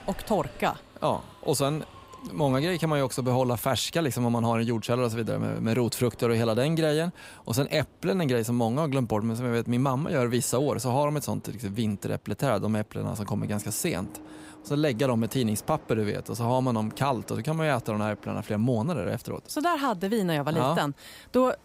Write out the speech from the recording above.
och torka. Ja, och sen Många grejer kan man ju också behålla färska liksom om man har en jordkällare och så vidare med, med rotfrukter och hela den grejen. Och sen äpplen, är en grej som många har glömt bort men som jag vet min mamma gör vissa år. Så har de ett sånt liksom, vinteräppleträd. de äpplena som kommer ganska sent. Och Så lägger dem med tidningspapper du vet och så har man dem kallt och så kan man ju äta de här äpplena flera månader efteråt. Så där hade vi när jag var liten. Ja. Då,